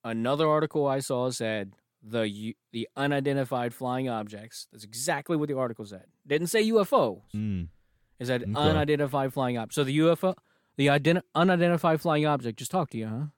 Another article I saw said the the unidentified flying objects. That's exactly what the article said. Didn't say UFOs. Mm. It said okay. unidentified flying objects. So the UFO, the ident- unidentified flying object. Just talk to you, huh?